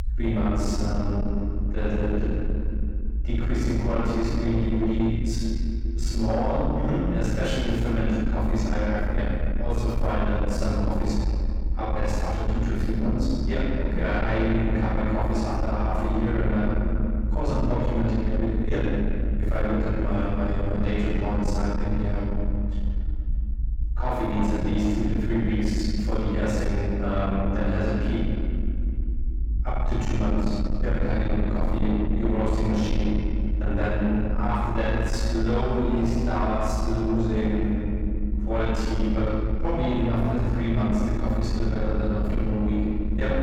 three months, um, the, the, the decrease in quality is really, really s- small. Mm-hmm. And especially with fermented coffees, I, I yeah, also find that some coffees are best after two to three months. Yeah, okay. Uh, I even cut my coffees after half a year, and um, of course, I'm documenting everything. Yeah. And if I look at my my, my data points, I think, yeah. Coffee needs at least two to three weeks for degassing, um, then has a peak up to two months, yeah. depending on the coffee and your roasting machine. And then after that, it slowly starts losing quality, but probably even after three months, the coffee is still better than after one week.